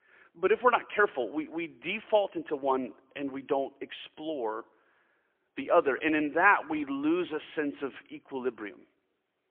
but if we're not careful we, we default into one and we don't explore the other and in that we lose a sense of equilibrium